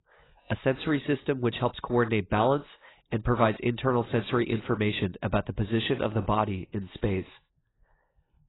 A sensory system which helps coordinate balance and provides internal sensory information about the position of the body in space.